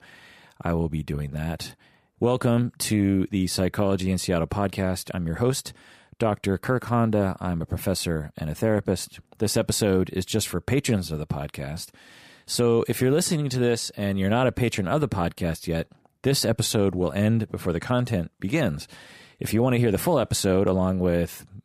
I will be doing that. Welcome to the Psychology in Seattle podcast. I'm your host, Dr. Kirk Honda. I'm a professor and a therapist. This episode is just for patrons of the podcast. So if you're listening to this and you're not a patron of the podcast yet, this episode will end before the content begins. If you want to hear the full episode along with